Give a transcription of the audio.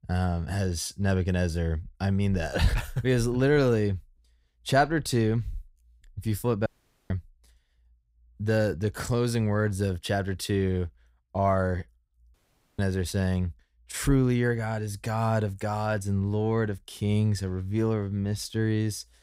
as nebuchadnezzar i mean that because literally chapter 2 if you flip back there the the closing words of chapter 2 are Nebuchadnezzar saying, truly your God is God of gods and Lord of kings, a revealer of mysteries.